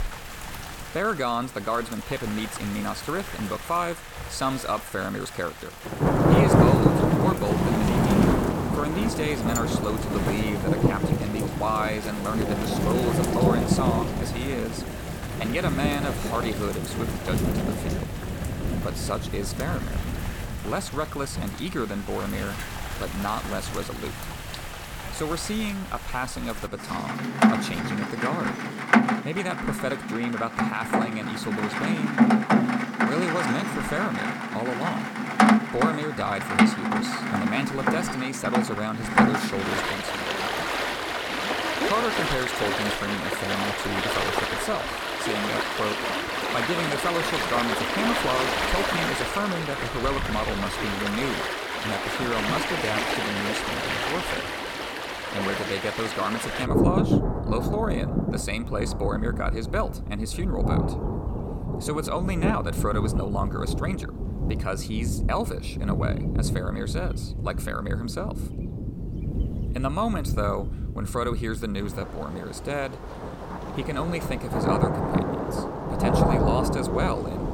Baragond, the guardsman Pippin meets in Minas Tirith in Book 5, sums up Faramir's character. He is bold, more bold than many deem. For in these days, men are slow to believe that a captain can be wise and learned in the scrolls of lore and song, as he is, and yet a man of hardihood and swift judgment in the field. But such is Faramir, less reckless and eager than Boromir, but not less resolute. So we're seeing a passing of the baton, a changing of the guard. Maybe that prophetic dream about the halfling and Isildur's bane really was meant for Faramir all along. Boromir died for his hubris, and the mantle of destiny settles around his brother's shoulders once more. Carter compares Tolkien's framing of Faramir to the Fellowship itself, saying that, quote, By giving the Fellowship garments of camouflage, Tolkien is affirming that the heroic model must be renewed, and that the hero must adapt to the new standard of warfare. And where did they get those garments of camouflage? Lothlorien, the same place Boromir got his belt and his funeral boat. So it's only now that Frodo is no longer a stranger. Because he's elvish in a way, as Faramir says, like Faramir himself. In the moments, though, when Frodo hears the news that Boromir is dead, he can only think of his other companions, potentially lost as well in